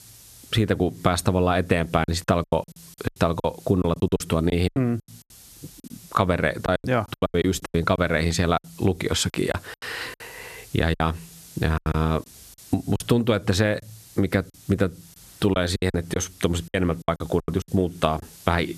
siitä, kun pääsi tavallaan eteenpäin, niin sitten alkoi sit alko kunnolla tutustua niihin mm. Kavere, tai Joo. tuleviin ystäviin, kavereihin siellä lukiossakin. Ja, ja, ja, ja, musta tuntuu, että se, mikä, mitä tulee siihen, että jos tuommoiset pienemmät paikkakunnat muuttaa vähän,